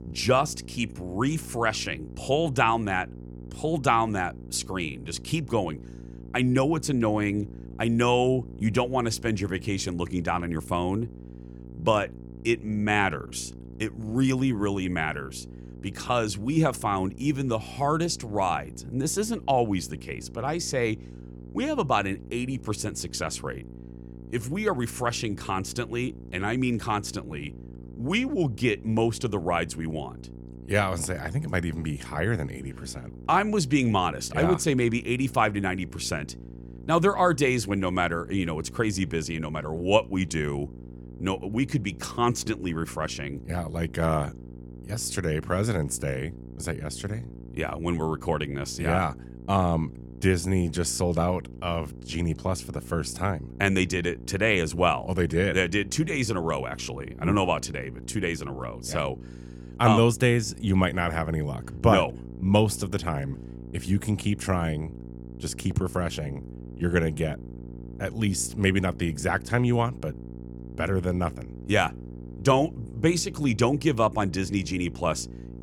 Just keep refreshing. Pull down that, pull down that screen. Just keep going. I know it's annoying. I know you don't want to spend your vacation looking down on your phone, but it matters. It really, really matters because we have found even the hardest rides and this isn't always the case but i say we have about an 80% success rate if we are refreshing constantly and i mean constantly we will get most of the rides we want yeah i would say i think it might even be higher than 80% i'm was being modest yeah. i would say maybe 85 to 90% now there are days when no matter you know it's crazy busy and no matter what we do no we could be constantly refreshing yeah like uh yesterday president's day was that yesterday yeah when we're recording this yeah. yeah um disney just sold out of genie plus for the first time and they did it today as well oh they did they did two days in a row actually i don't know about today but two days in a row yeah. so on um, those days you might not have any luck but no. most of the time if you can keep trying just keep refreshing you're gonna get at least maybe not the exact time you want but better than nothing yeah don't basically don't give up on disney genie plus